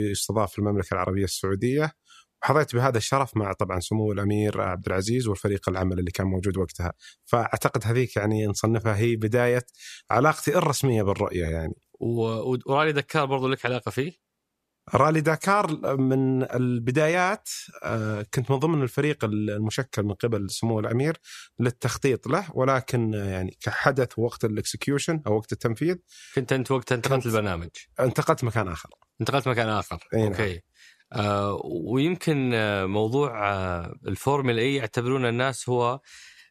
في المملكه العربيه السعوديه وحظيت بهذا الشرف مع طبعا سمو الامير عبد العزيز والفريق العمل اللي كان موجود وقتها فاعتقد هذيك يعني نصنفها هي بدايه علاقتي الرسميه بالرؤيه يعني و... ورالي دكار برضو لك علاقه فيه رالي داكار من البدايات كنت من ضمن الفريق المشكل من قبل سمو الامير للتخطيط له ولكن يعني كحدث وقت الاكسكيوشن او وقت التنفيذ كنت انت وقت البرنامج انتقلت مكان اخر انتقلت مكان اخر اينا. اوكي اه ويمكن موضوع الفورمولا يعتبرون الناس هو اه